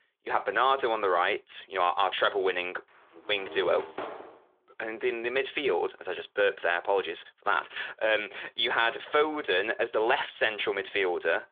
you had Bernardo on the right. You know our, our treble winning wing duo. And in the midfield, as I just burped there, apologies for that. Um, you had Foden as the left central midfielder,